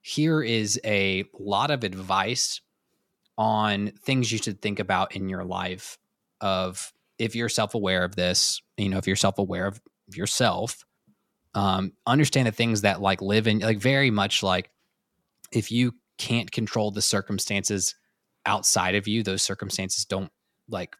here is a lot of advice on things you should think about in your life of if you're self aware of this, you know, if you're self aware of yourself, um, understand the things that like live in like very much like if you can't control the circumstances outside of you those circumstances don't like